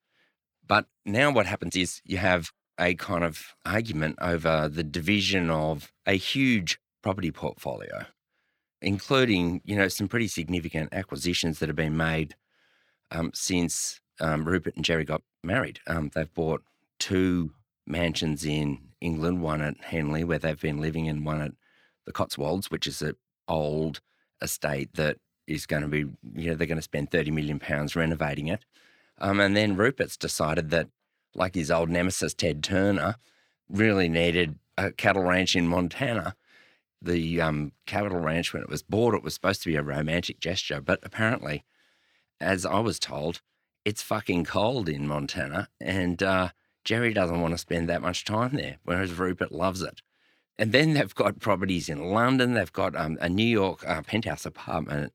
but now what happens is you have a kind of argument over the division of a huge property portfolio including you know some pretty significant acquisitions that have been made um, since um, rupert and jerry got married um, they've bought two mansions in england one at henley where they've been living and one at the cotswolds which is an old estate that is going to be, you know, they're going to spend 30 million pounds renovating it. Um, And then Rupert's decided that, like his old nemesis, Ted Turner, really needed a cattle ranch in Montana. The um, capital ranch, when it was bought, it was supposed to be a romantic gesture. But apparently, as I was told, it's fucking cold in Montana. And uh, Jerry doesn't want to spend that much time there, whereas Rupert loves it. And then they've got properties in London, they've got um, a New York uh, penthouse apartment.